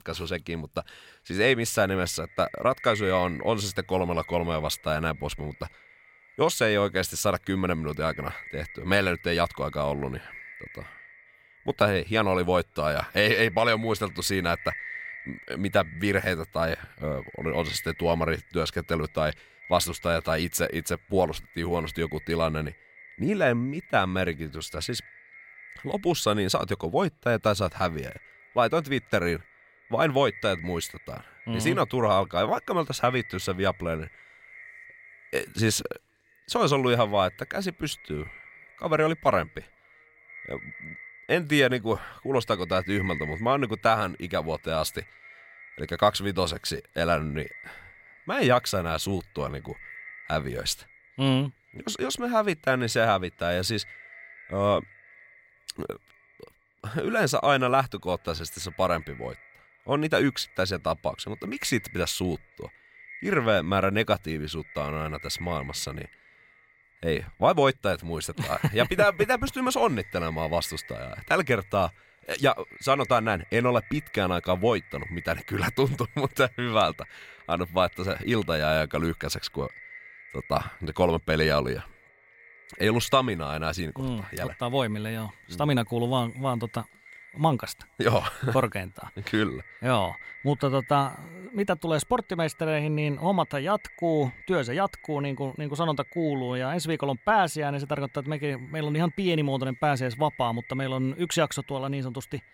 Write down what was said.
sekin, mutta siis ei missään nimessä. Että ratkaisuja on, on se sitten kolmella kolmea vastaan ja näin pois, mutta jos se ei oikeasti saada kymmenen minuutin aikana tehtyä. Meillä nyt ei jatkoaika ollut, niin tota. Mutta hei, hieno oli voittaa ja ei, ei, paljon muisteltu siinä, että mitä virheitä tai ö, on se sitten tuomarityöskentely tai vastustaja tai itse, itse puolustettiin huonosti joku tilanne, niin Niillä ei mitään merkitystä, siis lopussa niin saat joko voittaja tai saat oot häviäjä. Laitoin Twitteriin, vain voittajat muistetaan. Mm-hmm. Niin siinä on turha alkaa, ja vaikka me oltaisiin hävitty se Viaplay, niin et, siis, se olisi ollut ihan vaan, että käsi pystyy. Kaveri oli parempi. Ja, en tiedä, niin kuulostaako tämä tyhmältä, mutta mä oon niin kuin tähän ikävuoteen asti, eli kaksivitoseksi elänyt, niin mä en jaksa enää suuttua niin kuin häviöistä. Mm-hmm. Jos, jos, me hävitään, niin se hävittää. Ja siis öö, yleensä aina lähtökohtaisesti se parempi voittaa. On niitä yksittäisiä tapauksia, mutta miksi siitä pitäisi suuttua? Hirveä määrä negatiivisuutta on aina tässä maailmassa, niin ei, vai voittajat muistetaan. Ja pitää, pitää pystyä myös onnittelemaan vastustajaa. Tällä kertaa, ja sanotaan näin, en ole pitkään aikaa voittanut, mitä ne kyllä tuntuu, mutta hyvältä. Aina vaan, että se ilta jää aika lyhkäiseksi, kun Tota, ne kolme peliä oli. Ja ei ollut staminaa enää siinä kohtaa. Mm, ottaa voimille, joo. Stamina kuuluu vaan, vaan tota mankasta joo. korkeintaan. Kyllä. Joo. Mutta tota, mitä tulee sporttimeistereihin, niin hommathan jatkuu, se jatkuu, niin kuin, niin kuin, sanonta kuuluu. Ja ensi viikolla on pääsiä, niin se tarkoittaa, että mekin, meillä on ihan pienimuotoinen pääsiäisvapaa, vapaa, mutta meillä on yksi jakso tuolla niin sanotusti